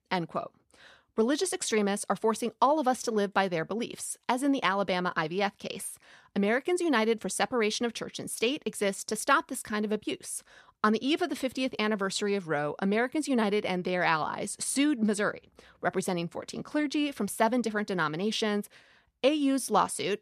end quote. Religious extremists are forcing all of us to live by their beliefs, as in the Alabama IVF case. Americans United for separation of church and state exists to stop this kind of abuse. On the eve of the 50th anniversary of Roe, Americans United and their allies sued Missouri, representing 14 clergy from seven different denominations. AU's lawsuit